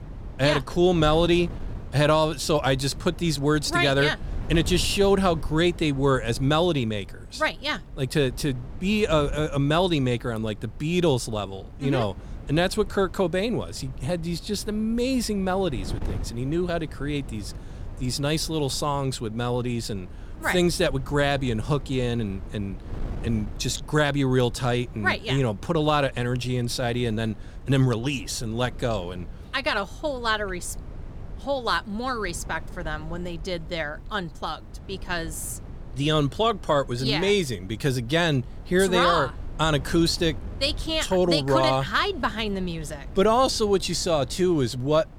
I yeah. had a cool melody. I had all so I just put these words right, together. Yeah and it just showed how great they were as melody makers right yeah like to, to be a, a melody maker on like the beatles level mm-hmm. you know and that's what kurt cobain was he had these just amazing melodies with things and he knew how to create these these nice little songs with melodies and right. things that would grab you and hook you in and and and just grab you real tight and, right, yeah. and you know put a lot of energy inside of you and then and then release and let go and i got a whole lot of respect whole lot more respect for them when they did their unplugged because the unplugged part was yeah. amazing because again here it's they raw. are on acoustic they can't could hide behind the music but also what you saw too is what